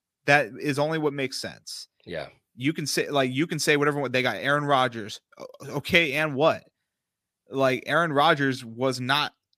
That is only what makes sense. Yeah. You can say like you can say whatever they got Aaron Rodgers. Okay. And what? Like Aaron Rodgers was not